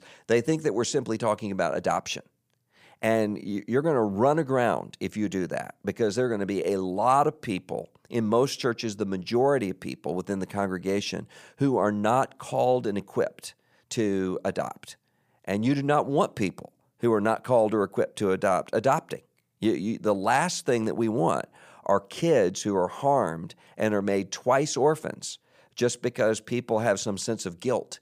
they think that we're simply talking about adoption. And you're going to run aground if you do that because there are going to be a lot of people in most churches, the majority of people within the congregation, who are not called and equipped to adopt. And you do not want people who are not called or equipped to adopt adopting. You, you, the last thing that we want. Are kids who are harmed and are made twice orphans just because people have some sense of guilt